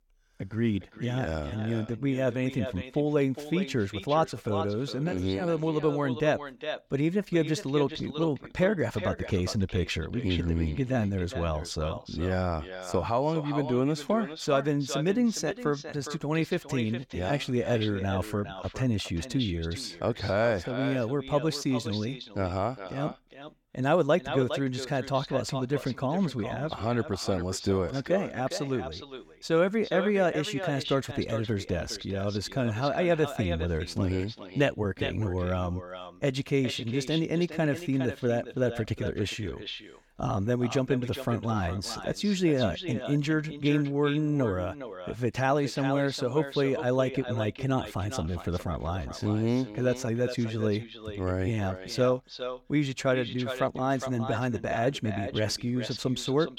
Agreed. Yeah, Yeah. and you know that we have anything from full length features with lots of photos, and that's Mm kind of a little bit more in depth. But even if you have just a little little paragraph about the case in the picture, we can, get mm-hmm. the, we can get that in there as well. So yeah. So how long have you been doing this for? So I've been submitting set for since 2015. Yeah, actually, an editor now for about ten issues, two years. Okay. So we uh, we're published seasonally. Uh huh. Yep. And I would like to go through and just kind of talk about some of the different columns we have. A hundred percent. Let's do it. Okay. Absolutely. So every every uh, issue kind of starts with the editor's desk. You know, just kind of how I have a theme, whether it's like mm-hmm. networking or um education just any any kind of theme that for that for that particular issue um, then we jump into the front lines that's usually a, an injured game warden or a, a Vitaly somewhere so hopefully i like it when i cannot find something for the front lines because mm-hmm. that's like that's usually right yeah so we usually try to do front lines and then behind the badge maybe rescues of some sort